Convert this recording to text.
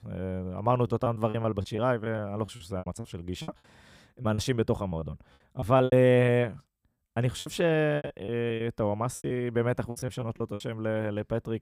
אמרנו את אותם דברים על בת שיראי, ואני לא חושב שזה המצב של גישה. עם אנשים בתוך המועדון. אבל אני חושב שאת הוואמאסי, באמת אנחנו צריכים לשנות לו לא את השם